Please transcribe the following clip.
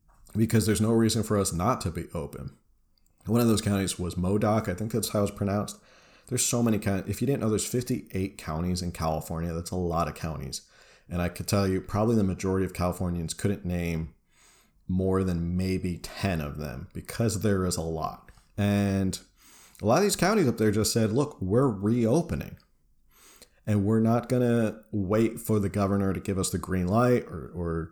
because there's no reason for us not to be open one of those counties was modoc i think that's how it's pronounced there's so many counties if you didn't know there's 58 counties in california that's a lot of counties and i could tell you probably the majority of californians couldn't name more than maybe 10 of them because there is a lot and a lot of these counties up there just said look we're reopening and we're not going to wait for the governor to give us the green light or, or